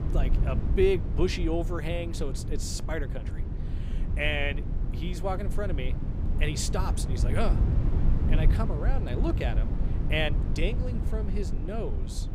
like a big bushy overhang, so it's it's spider country. And he's walking in front of me and he stops and he's like, oh and I come around and I look at him and dangling from his nose